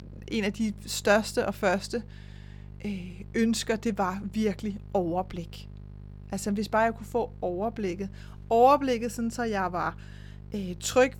en af de største og første ønsker, det var virkelig overblik. Altså hvis bare jeg kunne få overblikket, overblikket sådan så jeg var tryg